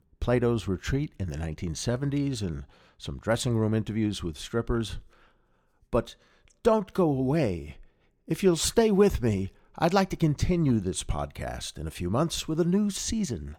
Plato's Retreat in the 1970s and some dressing room interviews with strippers. But don't go away. If you'll stay with me, I'd like to continue this podcast in a few months with a new season